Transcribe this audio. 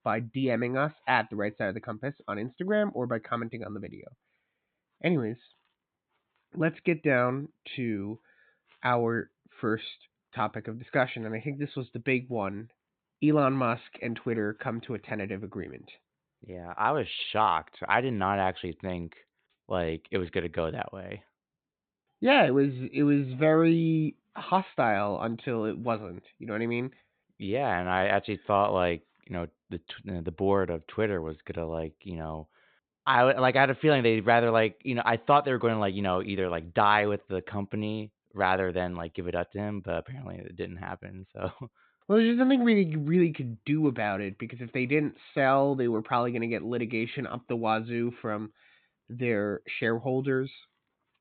by dming us at the right side of the compass on instagram or by commenting on the video anyways let's get down to our first topic of discussion and i think this was the big one elon musk and twitter come to a tentative agreement yeah i was shocked i did not actually think like it was going to go that way yeah, it was it was very hostile until it wasn't. You know what I mean? Yeah, and I actually thought like you know the the board of Twitter was gonna like you know I like I had a feeling they'd rather like you know I thought they were going to like you know either like die with the company rather than like give it up to him, but apparently it didn't happen. So well, there's just nothing really really could do about it because if they didn't sell, they were probably gonna get litigation up the wazoo from their shareholders.